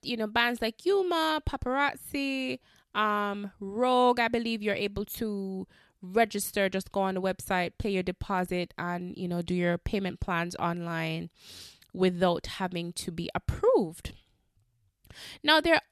you know bands like Yuma, Paparazzi, um, Rogue. I believe you're able to register. Just go on the website, pay your deposit, and you know do your payment plans online without having to be approved. Now there are